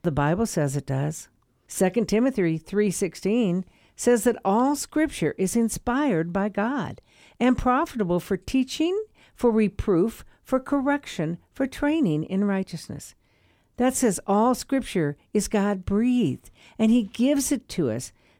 The Bible says it does. 2 Timothy 3.16 says that all scripture is inspired by God and profitable for teaching, for reproof, for correction, for training in righteousness. That says all scripture is God breathed, and He gives it to us